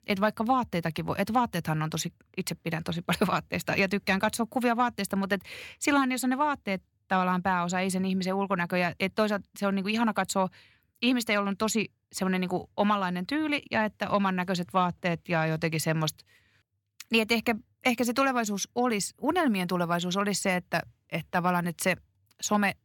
vaikka vaatteitakin voi, että vaatteethan on tosi, itse pidän tosi paljon vaatteista ja tykkään katsoa kuvia vaatteista, mutta silloin jos on ne vaatteet tavallaan pääosa, ei sen ihmisen ulkonäkö. Ja et toisaalta se on niinku ihana katsoa ihmistä, jolla on tosi omanlainen niinku tyyli ja että oman näköiset vaatteet ja jotenkin semmoista. Niin, että ehkä Ehkä se tulevaisuus olisi, unelmien tulevaisuus olisi se, että, että tavallaan se some